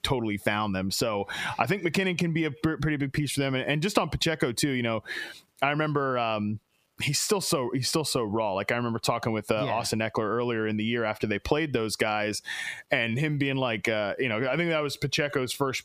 totally found them. So I think McKinnon can be a pr- pretty big piece for them, and, and just on Pacheco too. You know, I remember um, he's still so he's still so raw. Like I remember talking with uh, yeah. Austin Eckler earlier in the year after they played those guys. And him being like, uh, you know, I think that was Pacheco's first